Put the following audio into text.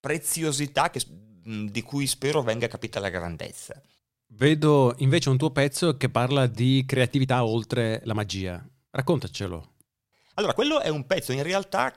preziosità che, di cui spero venga capita la grandezza. Vedo invece un tuo pezzo che parla di creatività oltre la magia. Raccontacelo. Allora, quello è un pezzo in realtà